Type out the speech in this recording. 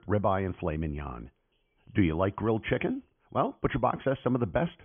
Ribeye, and Filet Mignon. Do you like grilled chicken? Well, Butcher Box has some of the best